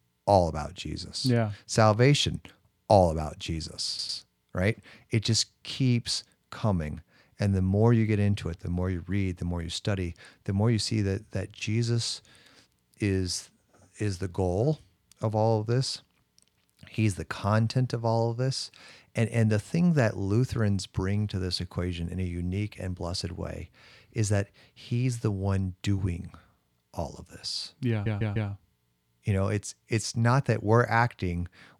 all about Jesus. Yeah. Salvation, all about Jesus. Right? It just keeps coming. And the more you get into it, the more you read, the more you study, the more you see that that Jesus is is the goal of all of this. He's the content of all of this. And, and the thing that lutherans bring to this equation in a unique and blessed way is that he's the one doing all of this yeah you know it's it's not that we're acting